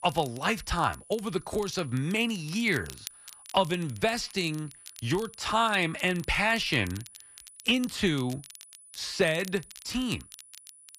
of a lifetime, over the course of many years of investing your time and passion into said team.